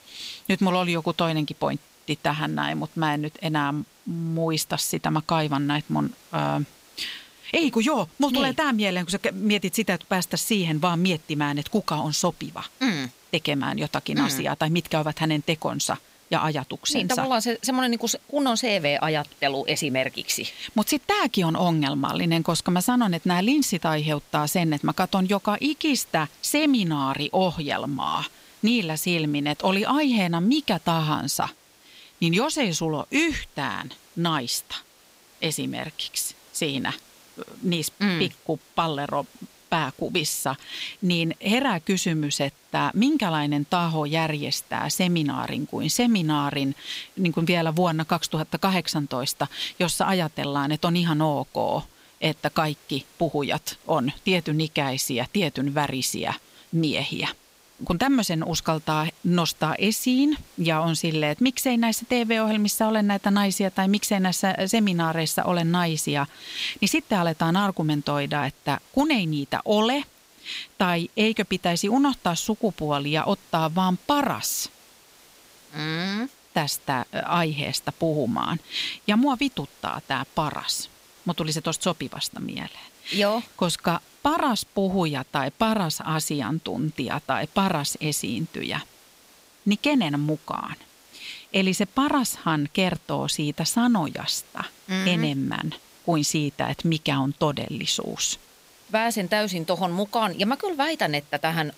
Nyt mulla oli joku toinenkin pointti tähän näin, mutta mä en nyt enää muista sitä. Mä kaivan näitä mun... Ää... Ei kun joo, mulla tulee tämä mieleen, kun sä mietit sitä, että päästä siihen vaan miettimään, että kuka on sopiva mm. tekemään jotakin mm. asiaa tai mitkä ovat hänen tekonsa ja ajatuksensa. Niin tavallaan se, semmoinen niin kun se kunnon CV-ajattelu esimerkiksi. Mutta sitten tämäkin on ongelmallinen, koska mä sanon, että nämä linssit aiheuttaa sen, että mä katson joka ikistä seminaariohjelmaa niillä silmin, että oli aiheena mikä tahansa niin jos ei sulla yhtään naista esimerkiksi siinä niissä mm. pikkupallero pääkuvissa. Niin herää kysymys, että minkälainen taho järjestää seminaarin kuin seminaarin, niin kuin vielä vuonna 2018, jossa ajatellaan, että on ihan ok, että kaikki puhujat on tietynikäisiä, tietyn värisiä miehiä. Kun tämmöisen uskaltaa nostaa esiin ja on silleen, että miksei näissä TV-ohjelmissa ole näitä naisia tai miksei näissä seminaareissa ole naisia, niin sitten aletaan argumentoida, että kun ei niitä ole, tai eikö pitäisi unohtaa sukupuolia ja ottaa vaan paras tästä aiheesta puhumaan. Ja mua vituttaa tämä paras. mutta tuli se tuosta sopivasta mieleen. Joo. Koska... Paras puhuja tai paras asiantuntija tai paras esiintyjä, niin kenen mukaan? Eli se parashan kertoo siitä sanojasta mm-hmm. enemmän kuin siitä, että mikä on todellisuus. Vääsen täysin tuohon mukaan. Ja mä kyllä väitän, että tähän